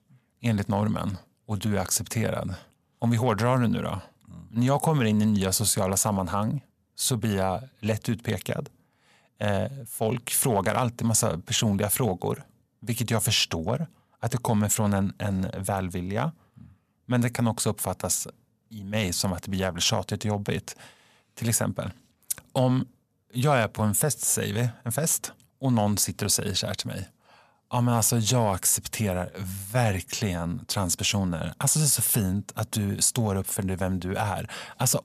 enligt normen, och du är accepterad. Om vi hårdrar nu då, mm. när jag kommer in i nya sociala sammanhang så blir jag lätt utpekad. Eh, folk frågar alltid en massa personliga frågor, vilket jag förstår att det kommer från en, en välvilja, mm. men det kan också uppfattas i mig som att det blir jävligt tjatigt och jobbigt. Till exempel, om jag är på en fest säger vi, en fest, och någon sitter och säger så här till mig. Ja, men alltså, jag accepterar verkligen transpersoner. Alltså, det är så fint att du står upp för vem du är. Alltså, å,